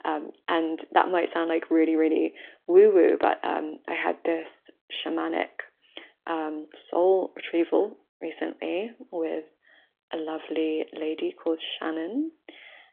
Um, and that might sound like really, really woo woo, but um, I had this shamanic um, soul retrieval recently with a lovely lady called Shannon.